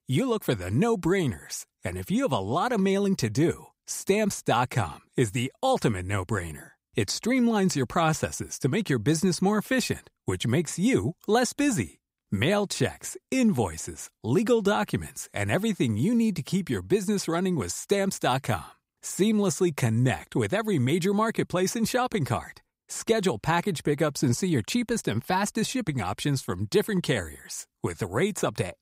you look for the no brainers. And if you have a lot of mailing to do, Stamps.com is the ultimate no brainer. It streamlines your processes to make your business more efficient, which makes you less busy. Mail checks, invoices, legal documents, and everything you need to keep your business running with Stamps.com seamlessly connect with every major marketplace and shopping cart. Schedule package pickups and see your cheapest and fastest shipping options from different carriers. With rates up to